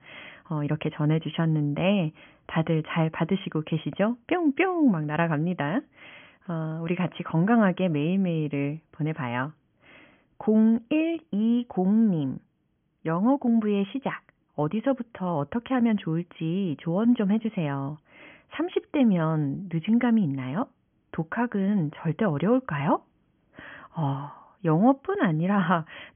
어, 이렇게 전해주셨는데, 다들 잘 받으시고 계시죠? 뿅뿅! 막 날아갑니다. 어, 우리 같이 건강하게 매일매일을 보내봐요. 0120님, 영어 공부의 시작. 어디서부터 어떻게 하면 좋을지 조언 좀 해주세요. 30대면 늦은 감이 있나요? 독학은 절대 어려울까요? 어, 영어뿐 아니라